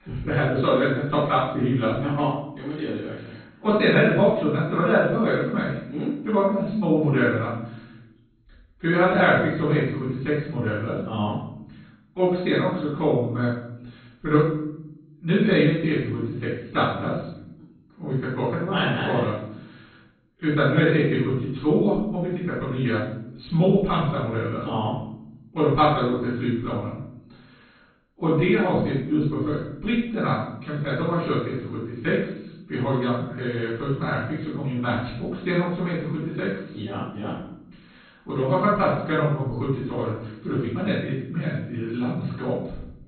det här. Du sa att ta plats i hyllan. Ja, ja, men det gör det ju verkligen. Och sen är det bakgrunden att det var där det började för mig. Mm. Det var de här små modellerna. För vi hade Airfix 1 76 modeller. Ja. Och sen också kom, för då nu är ju inte et 76 standard om vi ska tillbaka till varandra med skalor. Utan nu är det et 72 om vi tittar på nya små pansarmodeller. Ja. Och de passade då till flygplanen. Och det har sitt ursprung för britterna kan vi säga. De har kört et 76. Vi har ju, förutom Airfix så kom ju Matchboxen sen också med et 76. Ja, ja. Och de var fantastiska när de kom på 70-talet. För då fick man det till ett litet landskap